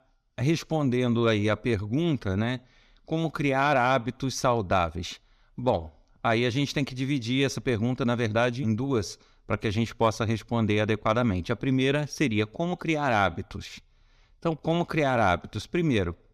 respondendo aí a pergunta, né? Como criar hábitos saudáveis? Bom, aí a gente tem que dividir essa pergunta, na verdade, em duas, para que a gente possa responder adequadamente. A primeira seria: como criar hábitos? Então, como criar hábitos? Primeiro,